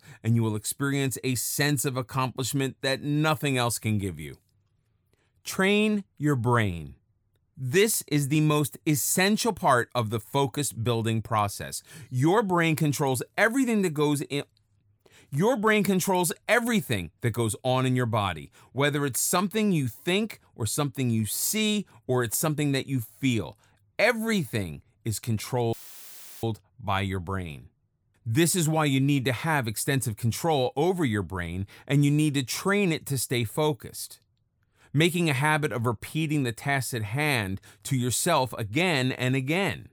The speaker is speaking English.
and you will experience a sense of accomplishment that nothing else can give you. Train your brain. This is the most essential part of the focus-building process. Your brain controls everything that goes in, Your brain controls everything that goes on in your body, whether it's something you think or something you see, or it's something that you feel. everything. Is controlled by your brain. This is why you need to have extensive control over your brain and you need to train it to stay focused. Making a habit of repeating the tasks at hand to yourself again and again.